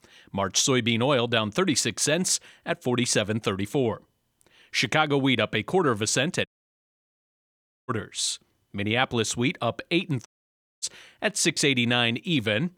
March soybean oil down 36 cents at 47.34. Chicago wheat up a quarter of a cent at quarters minneapolis wheat up 8 and 3 quarters at 6.89 even